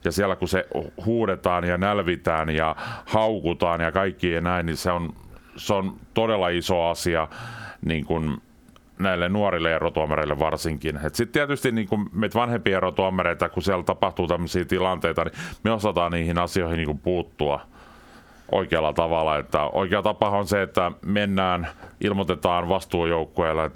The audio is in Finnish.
ja siellä kun se huudetaan ja nälvitään ja haukutaan ja kaikki näin, niin se on, se on todella iso asia, niin kuin näille nuorille rotuamereille varsinkin. Sitten tietysti niin kun meitä vanhempia kun siellä tapahtuu tämmöisiä tilanteita, niin me osataan niihin asioihin niin puuttua oikealla tavalla. Että oikea tapa on se, että mennään, ilmoitetaan vastuujoukkueella,